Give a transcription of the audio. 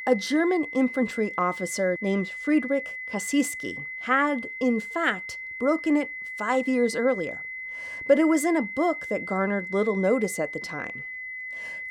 A German infantry officer named Friedrich Kasiski had, in fact, broken it five years earlier. But it was in a book that garnered little notice at the time.